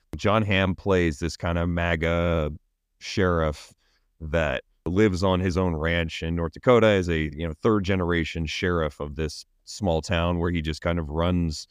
John Hamm plays this kind of MAGA sheriff that lives on his own ranch in North Dakota as a you know third generation sheriff of this small town where he just kind of runs